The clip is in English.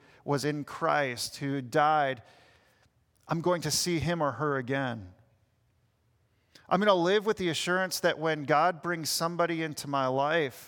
was in christ, who died, i'm going to see him or her again. i'm going to live with the assurance that when god brings somebody into my life